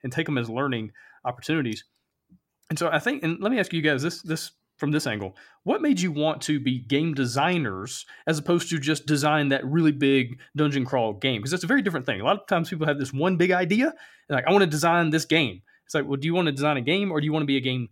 and take them as learning opportunities and so i think and let me ask you guys this, this from this angle what made you want to be game designers as opposed to just design that really big dungeon crawl game because that's a very different thing a lot of times people have this one big idea like i want to design this game it's like well do you want to design a game or do you want to be a game